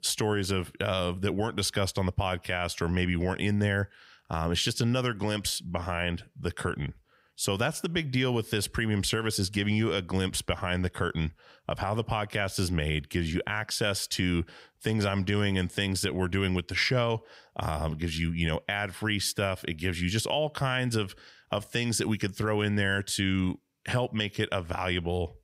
stories of uh, that weren't discussed on the podcast or maybe weren't in there um, it's just another glimpse behind the curtain so that's the big deal with this premium service is giving you a glimpse behind the curtain of how the podcast is made gives you access to things i'm doing and things that we're doing with the show um, gives you you know ad-free stuff it gives you just all kinds of, of things that we could throw in there to help make it a valuable